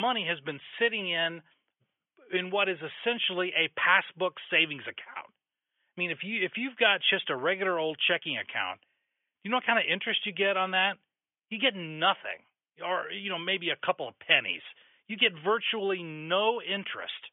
has been sitting in in what is essentially a passbook savings account. I mean, if you if you've got just a regular old checking account, you know what kind of interest you get on that? You get nothing, or you know maybe a couple of pennies. You get virtually no interest,